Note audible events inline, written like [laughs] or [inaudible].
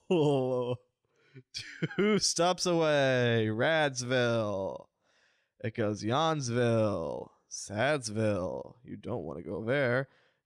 [laughs] Two stops away. Radsville. It goes, Yonsville. Sadsville, you don't want to go there.